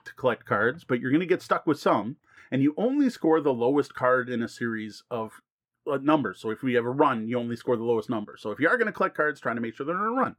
to collect cards, but you're going to get stuck with some, and you only score the lowest card in a series of Numbers. So if we have a run, you only score the lowest number. So if you are going to collect cards, trying to make sure they're in a run,